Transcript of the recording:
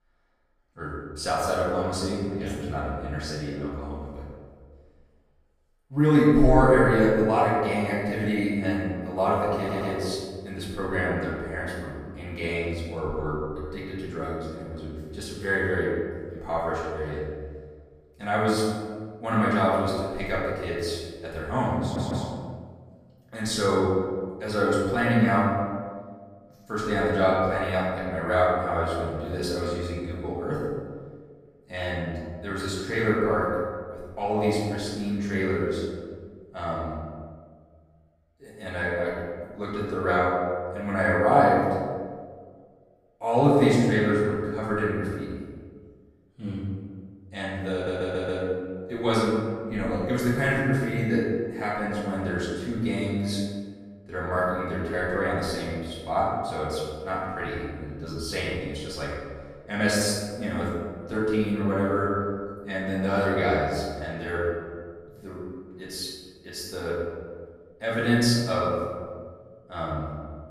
or south side oklahoma city i yeah. guess there's not an inner city in oklahoma but really poor area a lot of gang activity and a lot of the kids in this program their parents were in gangs or were addicted to drugs and it was a, just a very very impoverished area and i was one of my jobs was to pick up the kids at their homes and so as i was planning out First day on the job planning out like my route and how I was gonna do this, I was using Google Earth. And there was this trailer park with all these pristine trailers. Um and I, I looked at the route, and when I arrived, all of these trailers were covered in graffiti. Mm. And the it wasn't, you know, like it was the kind of graffiti that happens when there's two gangs that are marking their territory on the same spot so it's not pretty and it doesn't say anything it's just like ms you know 13 or whatever and then the yeah. other guys and they're the it's it's the evidence of um